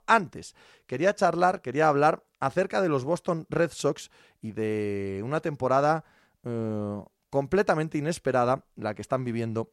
Antes, quería charlar, quería hablar acerca de los Boston Red Sox y de una temporada eh, completamente inesperada, la que están viviendo